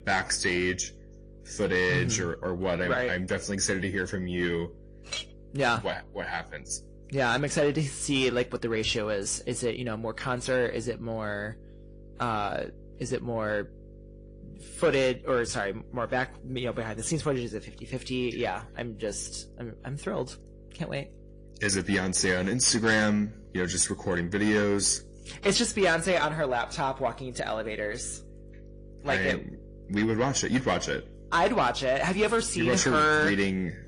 backstage footage mm-hmm. or or what I am right. definitely excited to hear from you. Yeah. What what happens? Yeah, I'm excited to see like what the ratio is. Is it, you know, more concert? Is it more uh is it more footage or sorry, more back you know behind the scenes footage is it 50-50? Yeah, yeah I'm just I'm I'm thrilled. Can't wait. Is it Beyoncé on Instagram, you know, just recording videos? it's just beyonce on her laptop walking into elevators like I, it, we would watch it you'd watch it i'd watch it have you ever seen you watch her? her reading